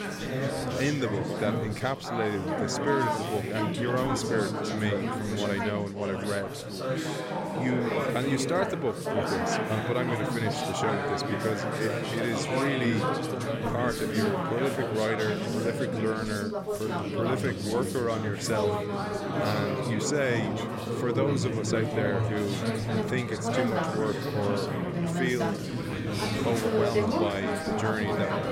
in the book that encapsulated the spirit of the book and your own spirit to me from what I know and what I've read. You and you start the book with this, but I'm going to finish the show with this because it, it is really part of your prolific writer, prolific learner, prol- prolific worker on yourself. And you say, for those of us out there who think it's too much work or feel overwhelmed by the journey that